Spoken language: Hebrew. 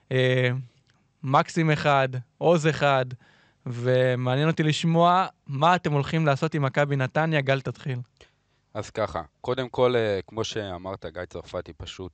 אה, מקסים אחד, עוז אחד, ומעניין אותי לשמוע מה אתם הולכים לעשות עם מכבי נתניה, גל תתחיל. אז ככה, קודם כל, כמו שאמרת, גיא צרפתי